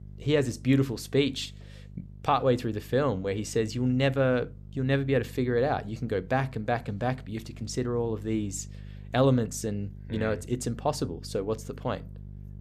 he has this beautiful speech partway through the film where he says you'll never you'll never be able to figure it out you can go back and back and back but you have to consider all of these elements and you know it's, it's impossible so what's the point